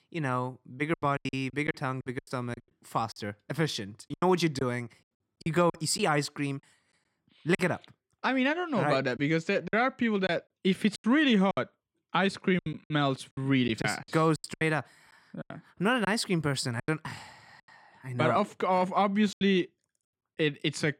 you know bigger body, bigger tongue, bigger stomach, faster, efficient. You know what you're doing. You go, you see ice cream, lick it up. I mean, I don't know right? about that because there there are people that if it's really hot, ice cream melts really fast. Just goes straight up. Yeah. I'm not an ice cream person. I don't. I know. But of, of obviously, it it's a